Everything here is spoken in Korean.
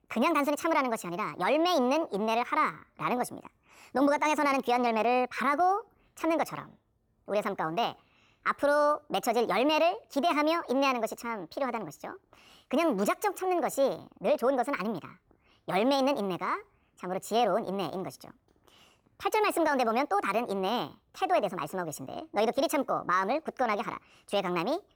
그냥 단순히 참으라는 것이 아니라 열매 있는 인내를 하라, 라는 것입니다. 농부가 땅에서 나는 귀한 열매를 바라고 참는 것처럼 우리의 삶 가운데 앞으로 맺혀질 열매를 기대하며 인내하는 것이 참 필요하다는 것이죠. 그냥 무작정 참는 것이 늘 좋은 것은 아닙니다. 열매 있는 인내가 참으로 지혜로운 인내인 것이죠. 8절 말씀 가운데 보면 또 다른 인내에 태도에 대해서 말씀하고 계신데 너희도 길이 참고 마음을 굳건하게 하라. 주의 강남이